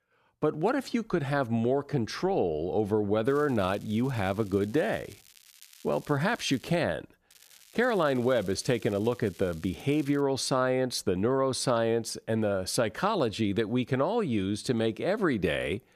But what if you could have more control over whether or not you have a good day? Well, perhaps you can. Caroline Webb has taken a look at the behavioral science, the neuroscience, and the psychology that we can all use to make every day,